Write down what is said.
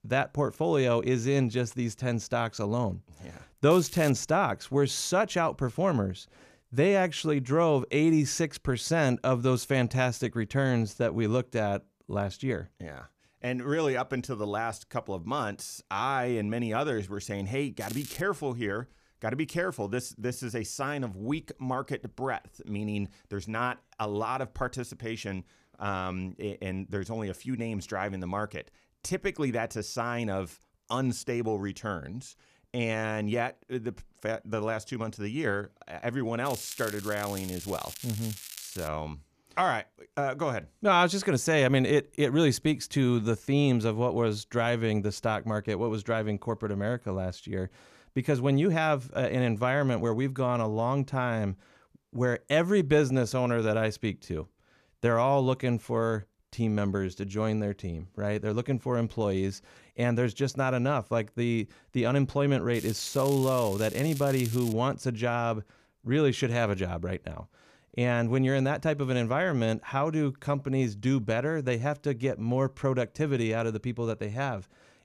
that portfolio is in just these 10 stocks alone. Yeah. Those 10 stocks were such outperformers, they actually drove 86% of those fantastic returns that we looked at last year. Yeah, and really up until the last couple of months, I and many others were saying, hey, gotta be careful here got to be careful. this This is a sign of weak market breadth, meaning there's not a lot of participation um, in, and there's only a few names driving the market. Typically, that's a sign of unstable returns. And yet the the last two months of the year, everyone else started rallying as well. Mm-hmm. So all right, uh, go ahead. No, I was just going to say, I mean, it it really speaks to the themes of what was driving the stock market, what was driving corporate America last year. Because when you have an environment where we've gone a long time, where every business owner that I speak to, they're all looking for team members to join their team, right? They're looking for employees, and there's just not enough. Like the, the unemployment rate is so low that anybody who wants a job really should have a job right now. And when you're in that type of an environment, how do companies do better? They have to get more productivity out of the people that they have.